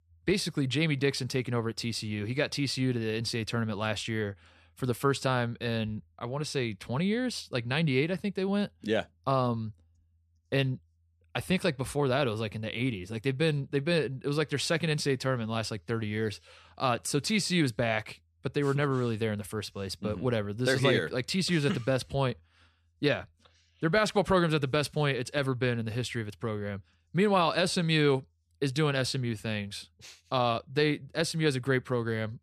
basically jamie dixon taking over at tcu he got tcu to the ncaa tournament last year for the first time in I want to say twenty years, like ninety eight, I think they went. Yeah. Um, and I think like before that it was like in the eighties. Like they've been, they've been. It was like their second NCAA tournament in the last like thirty years. Uh, so TCU is back, but they were never really there in the first place. But mm-hmm. whatever, this They're is here. like, like TCU is at the best point. Yeah, their basketball program is at the best point it's ever been in the history of its program. Meanwhile, SMU is doing SMU things. Uh, they SMU has a great program.